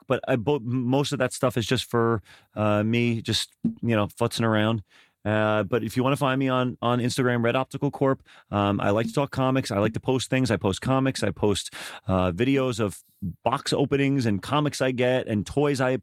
but I, most of that stuff is just for uh, me, just you know, futzing around. Uh, but if you want to find me on on Instagram, Red Optical Corp. Um, I like to talk comics. I like to post things. I post comics. I post uh, videos of box openings and comics I get and toys I